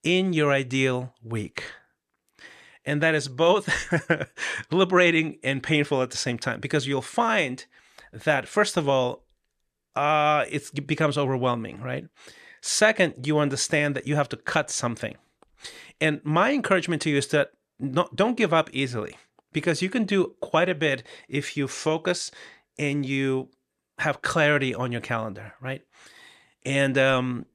in your ideal week and that is both liberating and painful at the same time because you'll find that first of all, uh, it becomes overwhelming, right? Second, you understand that you have to cut something. And my encouragement to you is that no, don't give up easily because you can do quite a bit if you focus and you have clarity on your calendar, right? And um,